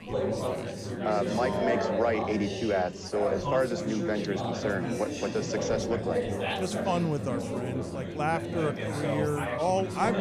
it was. Uh, Mike makes right eighty two asks. So as far as this new venture is concerned, what what does success look like? Just fun with our friends, like laughter, a career. All I'm